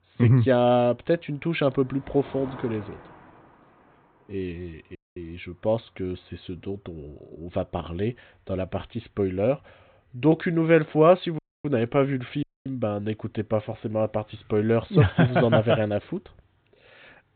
c'est mmh. qu'il y a peut-être une touche un peu plus profonde que les autres et, et je pense que c'est ce dont on, on va parler dans la partie spoiler donc une nouvelle fois si vous n'avez pas vu le film ben, n'écoutez pas forcément la partie spoiler sauf si vous en avez rien à foutre